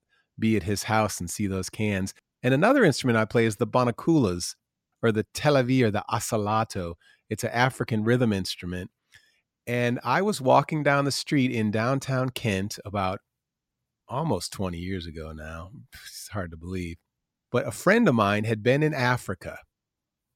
be at his house and see those cans. And another instrument I play is the Banakulas. Or the Tel Aviv or the Asalato. It's an African rhythm instrument. And I was walking down the street in downtown Kent about almost 20 years ago now. It's hard to believe. But a friend of mine had been in Africa